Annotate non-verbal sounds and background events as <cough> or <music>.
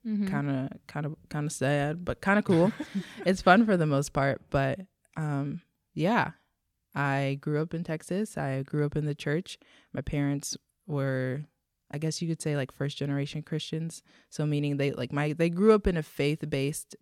kind of mm-hmm. kind of kind of sad but kind of cool <laughs> it's fun for the most part but um, yeah i grew up in texas i grew up in the church my parents were i guess you could say like first generation christians so meaning they like my they grew up in a faith-based